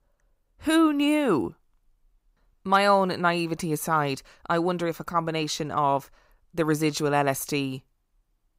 Who knew? My own naivety aside, I wonder if a combination of the residual LSD,